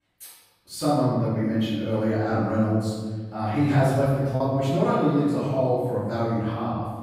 someone that we mentioned earlier, Adam Reynolds, uh, he has left the club, which not only leaves a hole for a valued half.